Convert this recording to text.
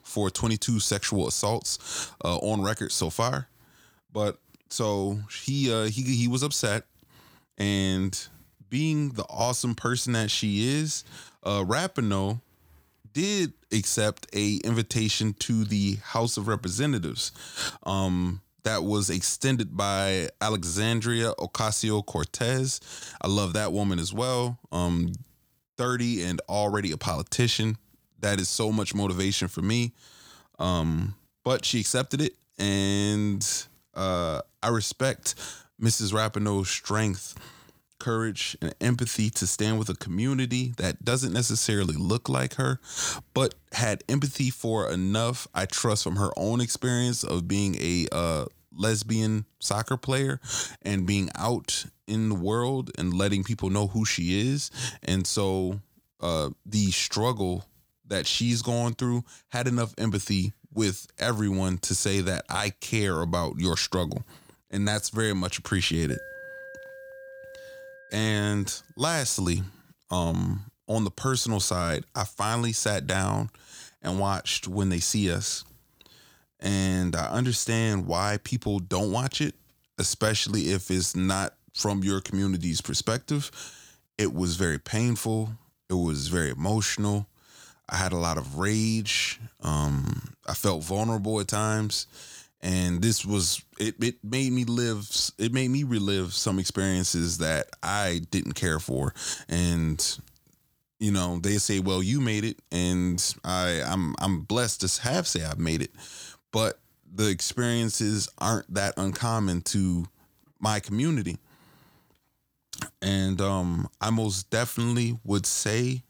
for twenty-two sexual assaults uh, on record so far. But so he uh, he he was upset and being the awesome person that she is, uh Rapinoe did accept a invitation to the House of Representatives. Um That was extended by Alexandria Ocasio Cortez. I love that woman as well. Um, 30 and already a politician. That is so much motivation for me. Um, But she accepted it, and uh, I respect Mrs. Rapineau's strength. Courage and empathy to stand with a community that doesn't necessarily look like her, but had empathy for enough. I trust from her own experience of being a uh, lesbian soccer player and being out in the world and letting people know who she is. And so uh, the struggle that she's going through had enough empathy with everyone to say that I care about your struggle. And that's very much appreciated. And lastly, um, on the personal side, I finally sat down and watched When They See Us. And I understand why people don't watch it, especially if it's not from your community's perspective. It was very painful, it was very emotional. I had a lot of rage, um, I felt vulnerable at times. And this was it, it made me live it made me relive some experiences that I didn't care for. And you know, they say, Well, you made it, and I I'm, I'm blessed to have say I've made it, but the experiences aren't that uncommon to my community. And um, I most definitely would say